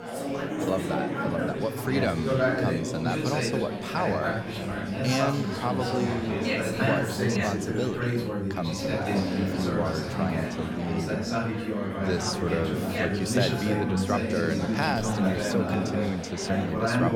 I love that. I love that. what freedom comes in that, but also what power and probably what responsibility comes in that if you are trying to lead this sort of like you said be the disruptor in the past and you're still continuing to certainly